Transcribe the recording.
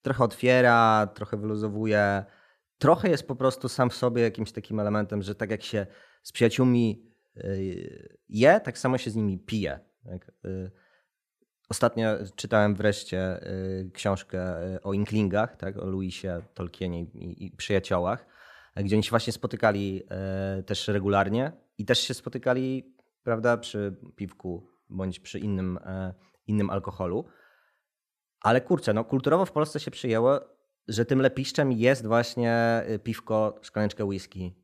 Trochę otwiera, trochę wyluzowuje. Trochę jest po prostu sam w sobie jakimś takim elementem, że tak jak się z przyjaciółmi je, tak samo się z nimi pije. Ostatnio czytałem wreszcie książkę o Inklingach, o Luisie, Tolkienie i przyjaciołach, gdzie oni się właśnie spotykali też regularnie i też się spotykali prawda, przy piwku bądź przy innym, innym alkoholu, ale kurczę, no, kulturowo w Polsce się przyjęło że tym lepiszczem jest właśnie piwko, szklaneczkę whisky.